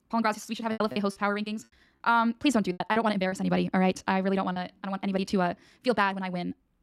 Paul and Graz says we should have an LFA host power rankings. Um, please don't do that. I don't want to embarrass anybody. All right, I really don't want to. I don't want anybody to uh, feel bad when I win.